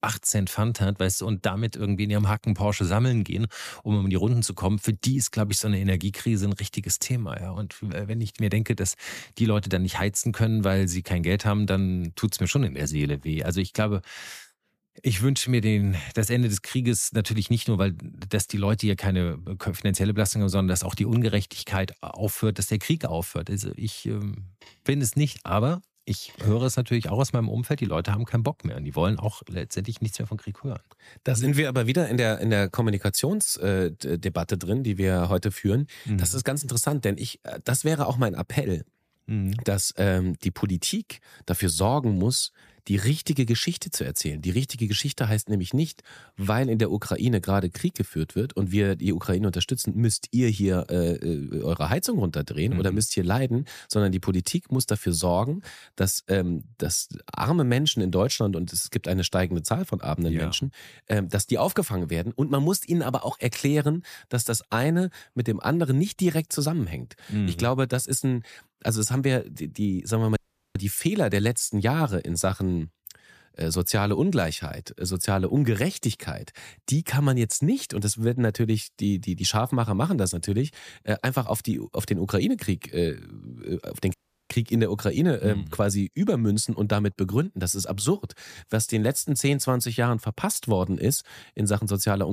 18 Pfand hat, weißt du, und damit irgendwie in ihrem Hacken Porsche sammeln gehen, um um die Runden zu kommen. Für die ist, glaube ich, so eine Energiekrise ein richtiges Thema. Ja. Und wenn ich mir denke, dass die Leute dann nicht heizen können, weil sie kein Geld haben, dann tut es mir schon in der Seele weh. Also ich glaube... Ich wünsche mir den, das Ende des Krieges natürlich nicht nur, weil das die Leute hier keine finanzielle Belastung haben, sondern dass auch die Ungerechtigkeit aufhört, dass der Krieg aufhört. Also ich finde ähm, es nicht, aber ich höre es natürlich auch aus meinem Umfeld. Die Leute haben keinen Bock mehr und die wollen auch letztendlich nichts mehr von Krieg hören. Da sind wir aber wieder in der in der Kommunikationsdebatte drin, die wir heute führen. Mhm. Das ist ganz interessant, denn ich das wäre auch mein Appell, mhm. dass ähm, die Politik dafür sorgen muss die richtige Geschichte zu erzählen. Die richtige Geschichte heißt nämlich nicht, weil in der Ukraine gerade Krieg geführt wird und wir die Ukraine unterstützen, müsst ihr hier äh, eure Heizung runterdrehen mhm. oder müsst hier leiden, sondern die Politik muss dafür sorgen, dass, ähm, dass arme Menschen in Deutschland und es gibt eine steigende Zahl von armen ja. Menschen, ähm, dass die aufgefangen werden und man muss ihnen aber auch erklären, dass das eine mit dem anderen nicht direkt zusammenhängt. Mhm. Ich glaube, das ist ein, also das haben wir die, die, sagen wir mal die Fehler der letzten Jahre in Sachen äh, soziale Ungleichheit, äh, soziale Ungerechtigkeit, die kann man jetzt nicht, und das werden natürlich, die, die, die Scharfmacher machen das natürlich, äh, einfach auf die, auf den Ukraine-Krieg, äh, auf den Krieg in der Ukraine äh, mhm. quasi übermünzen und damit begründen. Das ist absurd. Was den letzten zehn, 20 Jahren verpasst worden ist in Sachen sozialer